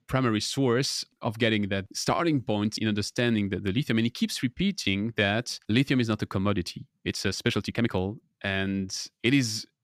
primary source of getting that starting point in understanding the, the lithium. And he keeps repeating that lithium is not a commodity. It's a specialty chemical and it is